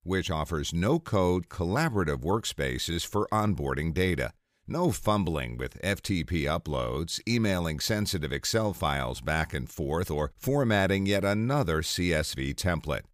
which offers no-code collaborative workspaces for onboarding data. No fumbling with FTP uploads, emailing sensitive Excel files back and forth, or formatting yet another CSV template.